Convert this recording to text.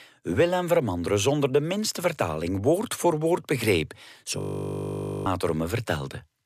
wil en vermanderen zonder de minste vertaling woord voor woord begreep, zoals programmator me vertelde?